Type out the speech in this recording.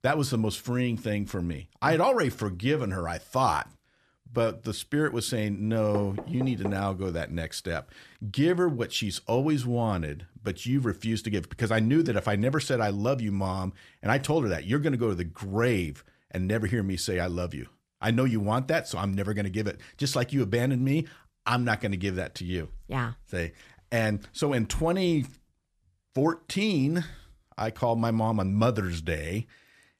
that was the most freeing thing for me i had already forgiven her i thought but the spirit was saying no you need to now go that next step give her what she's always wanted but you've refused to give because i knew that if i never said i love you mom and i told her that you're going to go to the grave and never hear me say i love you i know you want that so i'm never going to give it just like you abandoned me i'm not going to give that to you yeah say and so in 2014 i called my mom on mother's day